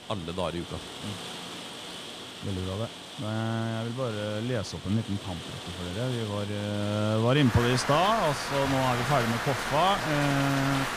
uh, alle dager i uka. Mm. Veldig bra det jeg vil bare lese opp en liten kamprekke for dere. Vi var, var inne på det i stad, og altså, nå er vi ferdig med Koffa. Eh,